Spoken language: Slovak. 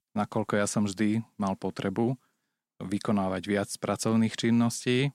Nakoľko ja som vždy mal potrebu vykonávať viac pracovných činností